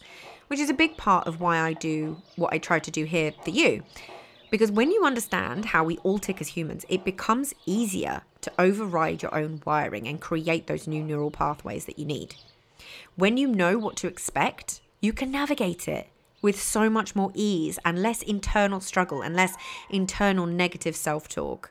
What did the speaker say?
which is a big part of why I do what I try to do here for you. Because when you understand how we all tick as humans, it becomes easier to override your own wiring and create those new neural pathways that you need. When you know what to expect, you can navigate it with so much more ease and less internal struggle and less internal negative self talk.